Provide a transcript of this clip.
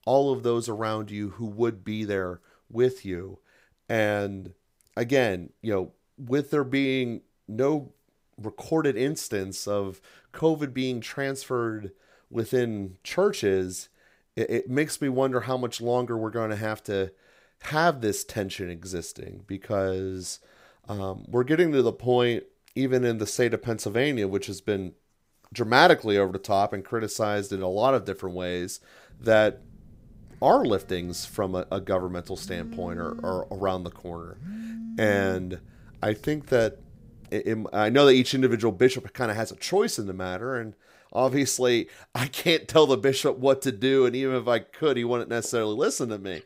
all of those around you who would be there with you. And again, you know, with there being no recorded instance of COVID being transferred within churches, it, it makes me wonder how much longer we're going to have to have this tension existing because um, we're getting to the point. Even in the state of Pennsylvania, which has been dramatically over the top and criticized in a lot of different ways, that are liftings from a, a governmental standpoint or around the corner. And I think that it, I know that each individual bishop kind of has a choice in the matter. And obviously, I can't tell the bishop what to do. And even if I could, he wouldn't necessarily listen to me.